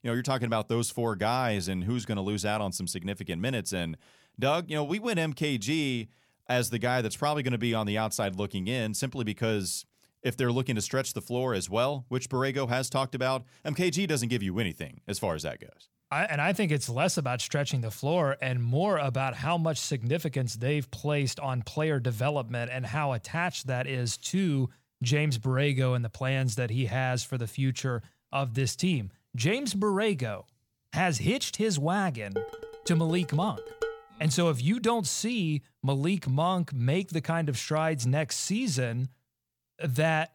know, you're talking about those four guys and who's going to lose out on some significant minutes. And, Doug, you know, we win MKG as the guy that's probably going to be on the outside looking in simply because if they're looking to stretch the floor as well, which Borrego has talked about, MKG doesn't give you anything as far as that goes. I, and I think it's less about stretching the floor and more about how much significance they've placed on player development and how attached that is to. James Borrego and the plans that he has for the future of this team. James Borrego has hitched his wagon to Malik Monk, and so if you don't see Malik Monk make the kind of strides next season that